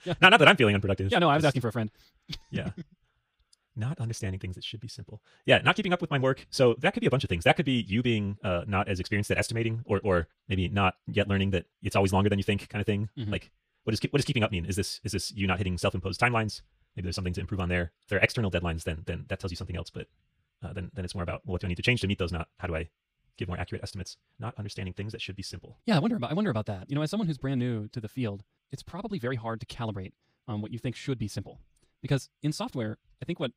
Not, not that I'm feeling unproductive. Yeah. No, I cause... was asking for a friend. yeah. not understanding things that should be simple. Yeah. Not keeping up with my work. So that could be a bunch of things. That could be you being uh not as experienced at estimating, or or maybe not yet learning that it's always longer than you think, kind of thing. Mm-hmm. Like. What does ki- keeping up mean? Is this, is this you not hitting self-imposed timelines? Maybe there's something to improve on there? If there are external deadlines, then then that tells you something else. but uh, then, then it's more about well, what do I need to change to meet those not How do I give more accurate estimates? Not understanding things that should be simple. Yeah, I wonder about I wonder about that. You know as someone who's brand new to the field, it's probably very hard to calibrate um, what you think should be simple. Because in software, I think what,